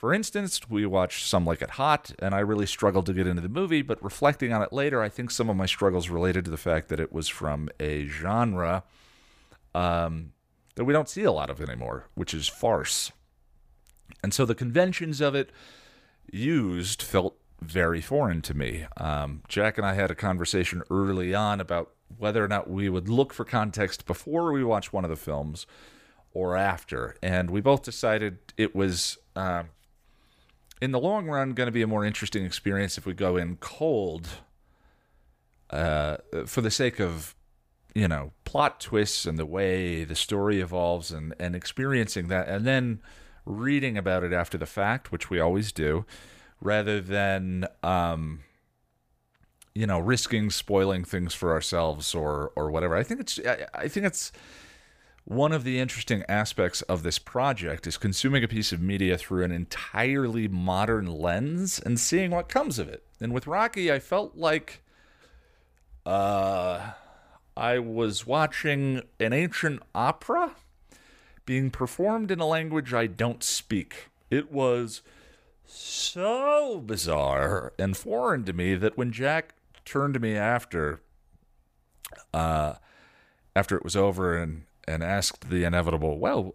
instance, we watched some Like It Hot, and I really struggled to get into the movie, but reflecting on it later, I think some of my struggles related to the fact that it was from a genre um that we don't see a lot of anymore, which is farce. And so the conventions of it used felt very foreign to me. Um, Jack and I had a conversation early on about whether or not we would look for context before we watch one of the films or after. And we both decided it was, uh, in the long run, going to be a more interesting experience if we go in cold uh, for the sake of, you know, plot twists and the way the story evolves and, and experiencing that and then reading about it after the fact, which we always do. Rather than, um, you know, risking spoiling things for ourselves or or whatever, I think it's I, I think it's one of the interesting aspects of this project is consuming a piece of media through an entirely modern lens and seeing what comes of it. And with Rocky, I felt like,, uh, I was watching an ancient opera being performed in a language I don't speak. It was, so bizarre and foreign to me that when Jack turned to me after, uh, after it was over and and asked the inevitable, "Well,